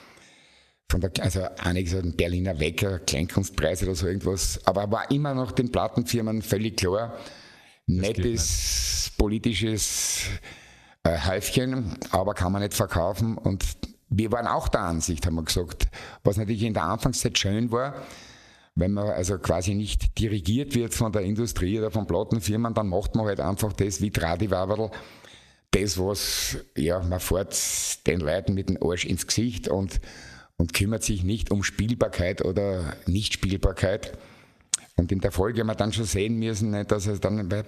von der, also auch nicht gesagt, Berliner Wecker, Kleinkunstpreise oder so irgendwas, aber er war immer noch den Plattenfirmen völlig klar, das nettes politisches Häufchen, aber kann man nicht verkaufen und wir waren auch der Ansicht, haben wir gesagt, was natürlich in der Anfangszeit schön war, wenn man also quasi nicht dirigiert wird von der Industrie oder von Plattenfirmen, dann macht man halt einfach das, wie Tradi das was, ja, man fährt den Leuten mit dem Arsch ins Gesicht und und kümmert sich nicht um Spielbarkeit oder Nichtspielbarkeit. Und in der Folge haben wir dann schon sehen müssen, dass er dann